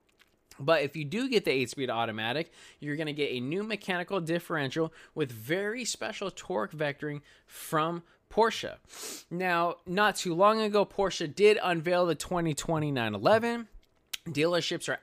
But if you do get the eight speed automatic, you're going to get a new mechanical differential with very special torque vectoring from Porsche. Now, not too long ago, Porsche did unveil the 2020 911. Dealerships are